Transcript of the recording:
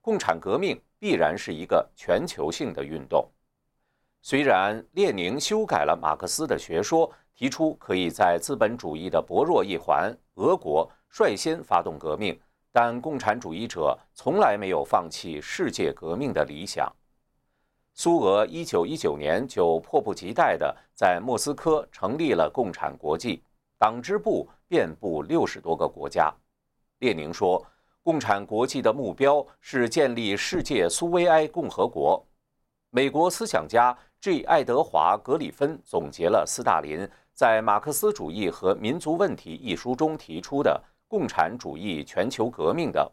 共产革命必然是一个全球性的运动。虽然列宁修改了马克思的学说。提出可以在资本主义的薄弱一环——俄国率先发动革命，但共产主义者从来没有放弃世界革命的理想。苏俄一九一九年就迫不及待地在莫斯科成立了共产国际，党支部遍布六十多个国家。列宁说：“共产国际的目标是建立世界苏维埃共和国。”美国思想家 g 爱德华·格里芬总结了斯大林。在《马克思主义和民族问题》一书中提出的共产主义全球革命的